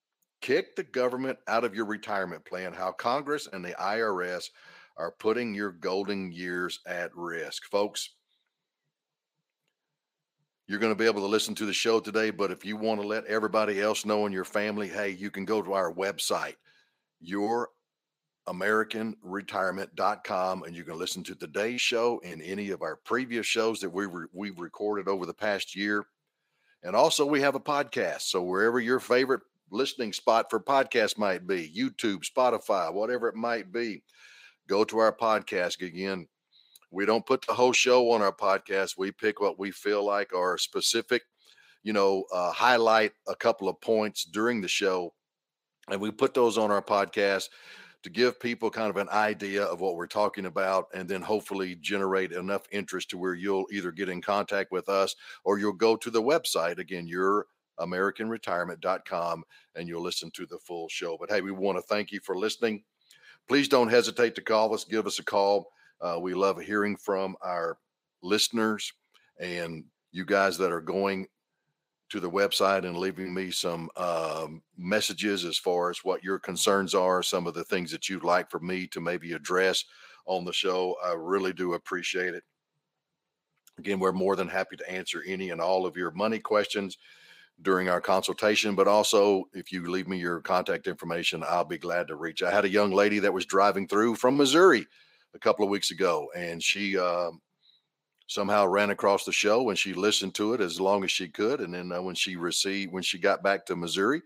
Kick the government out of your retirement plan. How Congress and the IRS are putting your golden years at risk. Folks, you're going to be able to listen to the show today, but if you want to let everybody else know in your family, hey, you can go to our website. Your american.retirement.com and you can listen to today's show and any of our previous shows that we re- we've recorded over the past year and also we have a podcast so wherever your favorite listening spot for podcast might be youtube spotify whatever it might be go to our podcast again we don't put the whole show on our podcast we pick what we feel like are specific you know uh, highlight a couple of points during the show and we put those on our podcast to give people kind of an idea of what we're talking about and then hopefully generate enough interest to where you'll either get in contact with us or you'll go to the website again your american retirement.com and you'll listen to the full show but hey we want to thank you for listening please don't hesitate to call us give us a call uh, we love hearing from our listeners and you guys that are going to the website and leaving me some um, messages as far as what your concerns are, some of the things that you'd like for me to maybe address on the show. I really do appreciate it. Again, we're more than happy to answer any and all of your money questions during our consultation, but also if you leave me your contact information, I'll be glad to reach. I had a young lady that was driving through from Missouri a couple of weeks ago and she, uh, Somehow ran across the show when she listened to it as long as she could. And then uh, when she received, when she got back to Missouri,